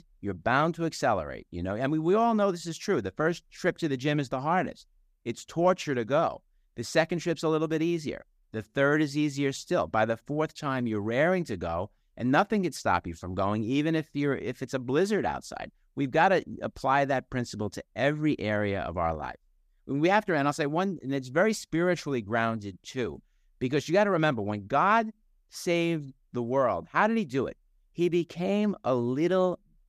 you're bound to accelerate. You know, and we, we all know this is true. The first trip to the gym is the hardest; it's torture to go. The second trip's a little bit easier. The third is easier still. By the fourth time, you're raring to go, and nothing can stop you from going, even if, you're, if it's a blizzard outside. We've got to apply that principle to every area of our life. When we have to, and I'll say one, and it's very spiritually grounded too, because you got to remember, when God saved the world, how did he do it? He became a little